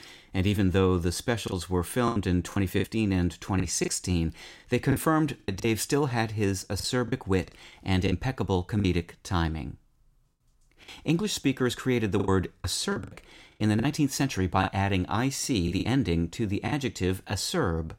and even though the specials were filmed in 2015 and 2016, they confirmed that Dave still had his acerbic wit and impeccable comedic timing. English speakers created the word acerbic in the 19th century by adding IC, the ending, to the adjective acerb.